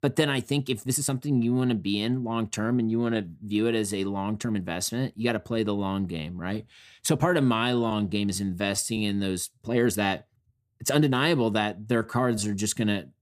But then I think if this is something you want to be in long term and you want to view it as a long term investment, you got to play the long game, right? So part of my long game is investing in those players that it's undeniable that their cards are just going to